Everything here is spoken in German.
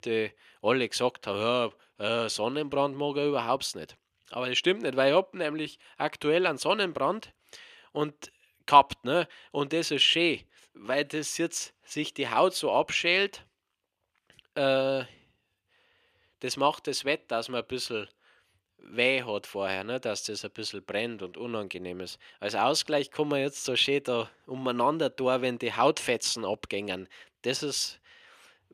alle gesagt haben, ja, Sonnenbrand mag er überhaupt nicht. Aber das stimmt nicht, weil ich habe nämlich aktuell einen Sonnenbrand und gehabt. Ne? Und das ist schön, weil das jetzt sich die Haut so abschält. Äh, das macht es das Wetter, dass man ein bisschen weh hat vorher, ne? dass das ein bisschen brennt und unangenehm ist. Als Ausgleich kommen wir jetzt so schön da umeinander da, wenn die Hautfetzen abgängen. Das ist